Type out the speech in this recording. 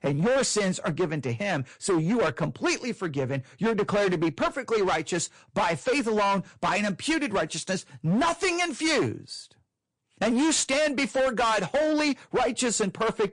and your sins are given to him. So you are completely forgiven. You're declared to be perfectly righteous by faith alone, by an imputed righteousness, nothing infused. And you stand before God, holy, righteous, and